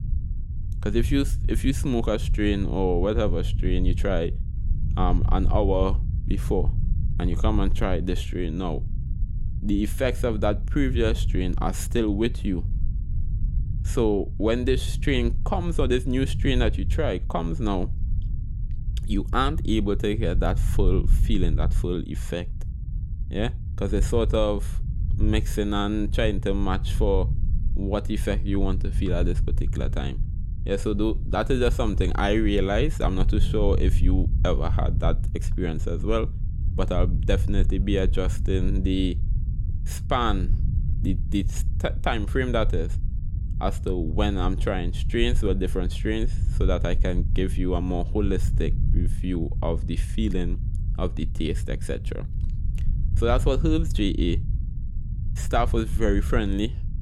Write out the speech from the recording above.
Cause if you if you smoke a strain or whatever strain you try um, an hour before and you come and try this strain now, the effects of that previous strain are still with you. So when this strain comes or this new strain that you try comes now you aren't able to get that full feeling that full effect yeah because it's sort of mixing and trying to match for what effect you want to feel at this particular time yeah so do that is just something i realize i'm not too sure if you ever had that experience as well but i'll definitely be adjusting the span the, the time frame that is as to when I'm trying strains or different strains so that I can give you a more holistic review of the feeling, of the taste, etc. So that's what helps GE. Staff was very friendly,